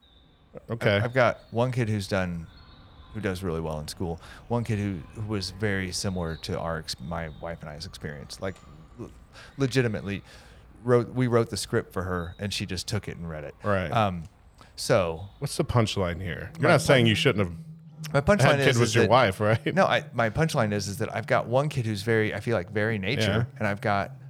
Okay. I, I've got one kid who's done who does really well in school. One kid who was who very similar to our my wife and I's experience. Like legitimately wrote, we wrote the script for her and she just took it and read it. Right. Um so what's the punchline here? You're not punch- saying you shouldn't have my punchline kid was is that, your wife right no I, my punchline is is that I've got one kid who's very I feel like very nature yeah. and I've got